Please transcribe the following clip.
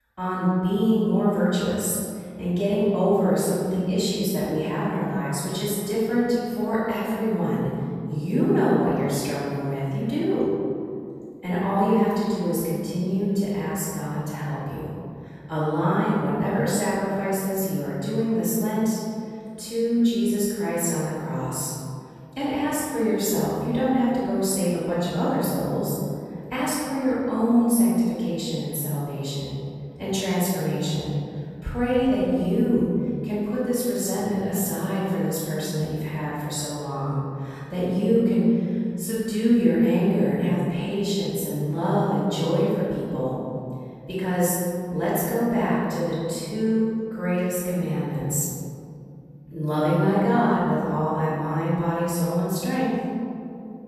on being more virtuous. And getting over some of the issues that we have in our lives, which is different for everyone. You know what you're struggling with, you do. And all you have to do is continue to ask God to help you. Align whatever sacrifices you are doing this Lent to Jesus Christ on the cross. And ask for yourself. You don't have to go save a bunch of other souls. Ask for your own sanctification and salvation and transformation. Pray that you can put this resentment aside for this person that you've had for so long. That you can subdue your anger and have patience and love and joy for people. Because let's go back to the two greatest commandments loving thy God with all thy mind, body, soul, and strength,